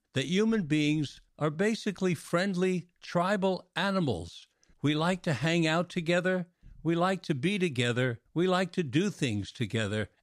that human beings are basically friendly tribal animals. We like to hang out together, we like to be together, we like to do things together,